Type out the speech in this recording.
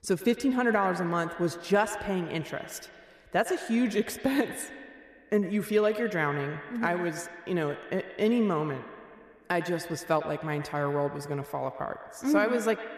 So $1,500 a month was just paying interest. That's a huge expense. And you feel like you're drowning. Mm-hmm. I was, you know, at any moment, I just was felt like my entire world was going to fall apart. Mm-hmm. So I was like